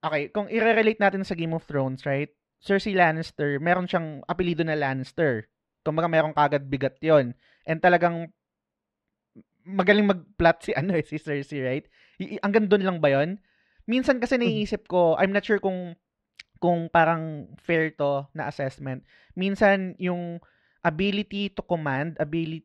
okay, kung i relate natin sa Game of Thrones, right? Cersei Lannister, meron siyang apelido na Lannister. Kumbaga, meron kagad bigat yon And talagang, magaling mag si, ano eh, si Cersei, right? Hanggang doon lang ba yon Minsan kasi naiisip ko, I'm not sure kung, kung parang fair to na assessment. Minsan, yung, ability to command,